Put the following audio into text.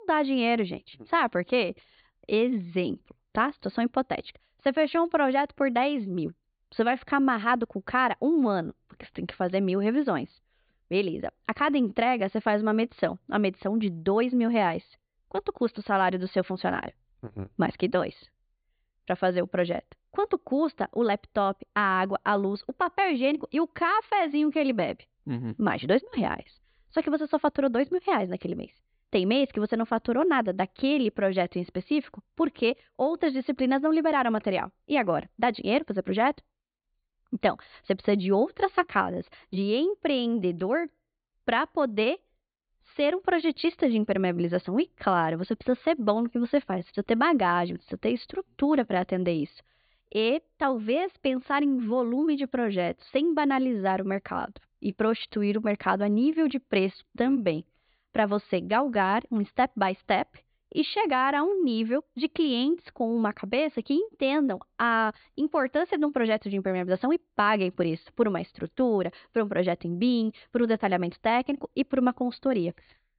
dá dinheiro, gente. Sabe por quê? Exemplo, tá? Situação hipotética. Você fechou um projeto por 10 mil. Você vai ficar amarrado com o cara um ano, porque você tem que fazer mil revisões. Beleza. A cada entrega, você faz uma medição. Uma medição de dois mil reais. Quanto custa o salário do seu funcionário? Uhum. Mais que dois. para fazer o projeto. Quanto custa o laptop, a água, a luz, o papel higiênico e o cafezinho que ele bebe? Uhum. Mais de dois mil reais. Só que você só faturou dois mil reais naquele mês. Tem mês que você não faturou nada daquele projeto em específico porque outras disciplinas não liberaram o material. E agora? Dá dinheiro para fazer projeto? Então, você precisa de outras sacadas de empreendedor para poder ser um projetista de impermeabilização. E, claro, você precisa ser bom no que você faz. Você precisa ter bagagem, você precisa ter estrutura para atender isso. E, talvez, pensar em volume de projetos sem banalizar o mercado. E prostituir o mercado a nível de preço também, para você galgar um step by step e chegar a um nível de clientes com uma cabeça que entendam a importância de um projeto de impermeabilização e paguem por isso, por uma estrutura, por um projeto em BIM, por um detalhamento técnico e por uma consultoria.